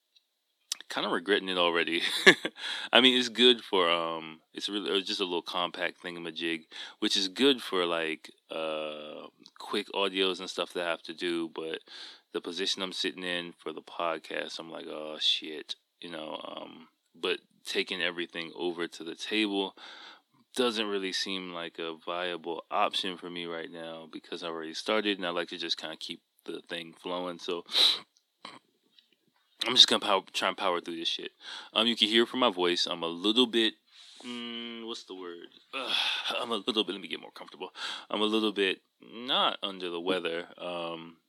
kinda of regretting it already. I mean it's good for um it's really it was just a little compact thing of which is good for like uh quick audios and stuff that I have to do, but the position I'm sitting in for the podcast, I'm like, oh shit, you know, um, but taking everything over to the table doesn't really seem like a viable option for me right now because I already started and I like to just kinda of keep the thing flowing. So I'm just gonna power, try and power through this shit. Um, you can hear from my voice. I'm a little bit. Mm, what's the word? Ugh, I'm a little bit. Let me get more comfortable. I'm a little bit not under the weather, um,